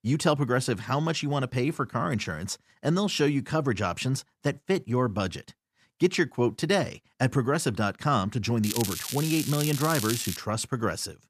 You tell Progressive how much you want to pay for car insurance, and they'll show you coverage options that fit your budget. Get your quote today at progressive.com to join the over 28 million drivers who trust Progressive.